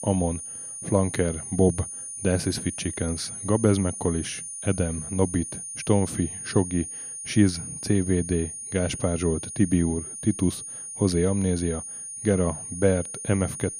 Amon, Flanker, Bob, Dancy's Fit Chickens, is, Gabez Mekolis, Edem, Nobit, Stonfi, Sogi, Siz, CVD, Gáspár Tibiúr, Tibiur, Titus, Hozé Amnézia, Gera, Bert, MF2